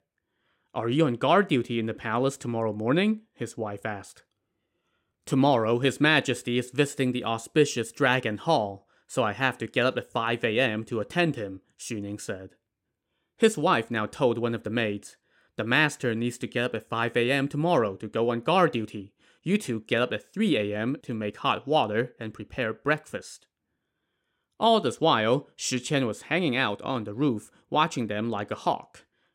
Are you on guard duty in the palace tomorrow morning? His wife asked. Tomorrow, His Majesty is visiting the Auspicious Dragon Hall, so I have to get up at five a.m. to attend him. Xu Ning said. His wife now told one of the maids, "The master needs to get up at five a.m. tomorrow to go on guard duty. You two get up at three a.m. to make hot water and prepare breakfast." All this while, Shi Qian was hanging out on the roof watching them like a hawk.